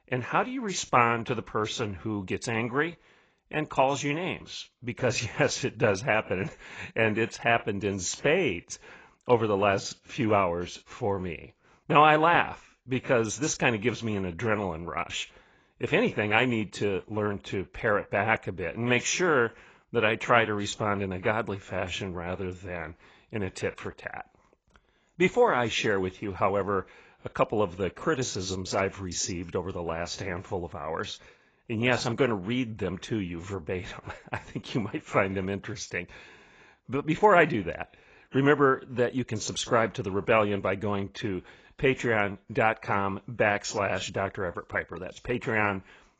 And how do you respond to the person who gets angry? And calls you names because, yes, it does happen, and it's happened in spades over the last few hours for me. Now, I laugh because this kind of gives me an adrenaline rush. If anything, I need to learn to pare it back a bit and make sure that I try to respond in a godly fashion rather than in a tit for tat. Before I share with you, however, a couple of the criticisms I've received over the last handful of hours. And yes, I'm going to read them to you verbatim. I think you might find them interesting. But before I do that, remember that you can subscribe to the Rebellion by going to patreon.com backslash Dr. Everett Piper. That's